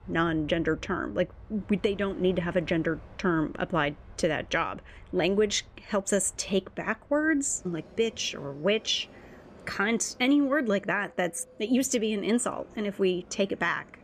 non-gender term? Like, we, they don't need to have a gender term applied to that job. Language helps us take back words like bitch or witch, cunt, any word like that that's that used to be an insult. And if we take it back